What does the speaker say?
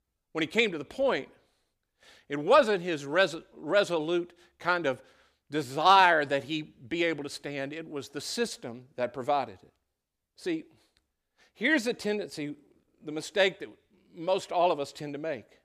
When he came to the point, it wasn't his resolute kind of desire that he be able to stand, it was the system that provided it. See, here's the tendency, the mistake that. Most all of us tend to make.